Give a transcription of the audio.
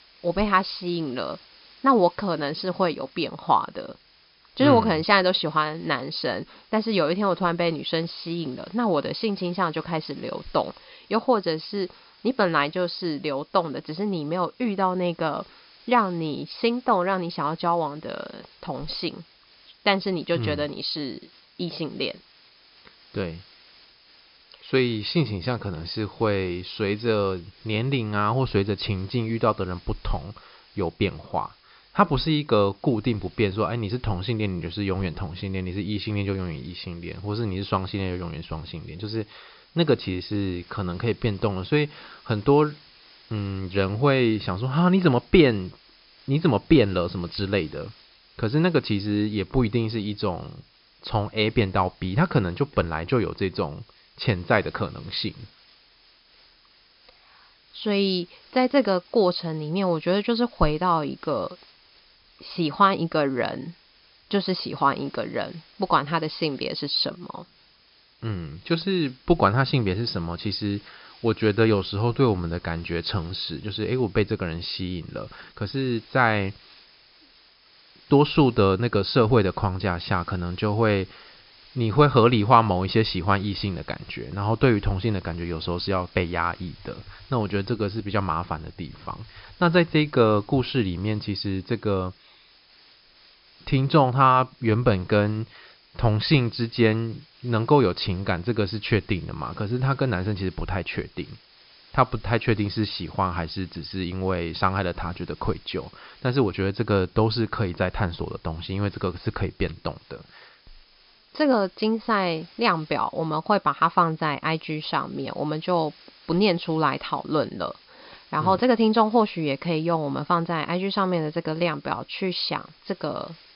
我被他吸引了，那我可能是会有变化的，就是我可能现在都喜欢男生、嗯，但是有一天我突然被女生吸引了，那我的性倾向就开始流动，又或者是你本来就是流动的，只是你没有遇到那个让你心动、让你想要交往的同性，但是你就觉得你是异性恋，嗯、对。所以性倾向可能是会随着年龄啊，或随着情境遇到的人不同有变化。它不是一个固定不变，说哎，你是同性恋，你就是永远同性恋；你是异性恋就永远异性恋，或是你是双性恋就永远双性恋。就是那个其实是可能可以变动的。所以很多嗯人会想说哈、啊，你怎么变？你怎么变了什么之类的？可是那个其实也不一定是一种从 A 变到 B，它可能就本来就有这种。潜在的可能性，所以在这个过程里面，我觉得就是回到一个喜欢一个人，就是喜欢一个人，不管他的性别是什么。嗯，就是不管他性别是什么，其实我觉得有时候对我们的感觉诚实，就是诶、欸，我被这个人吸引了。可是，在多数的那个社会的框架下，可能就会。你会合理化某一些喜欢异性的感觉，然后对于同性的感觉有时候是要被压抑的。那我觉得这个是比较麻烦的地方。那在这个故事里面，其实这个听众他原本跟同性之间能够有情感，这个是确定的嘛？可是他跟男生其实不太确定，他不太确定是喜欢还是只是因为伤害了他觉得愧疚。但是我觉得这个都是可以在探索的东西，因为这个是可以变动的。这个竞赛量表我们会把它放在 IG 上面，我们就不念出来讨论了。然后这个听众或许也可以用我们放在 IG 上面的这个量表去想这个